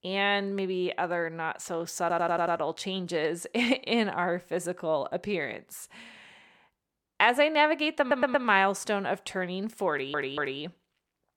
and maybe other not so subtle changes in our physical appearance. As I navigate the milestone of turning 40,